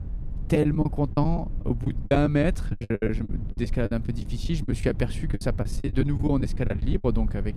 Tellement content, au bout d'un mètre je, je, d'escalade un peu difficile, je me suis aperçu que ça passait de nouveau en escalade libre, donc avec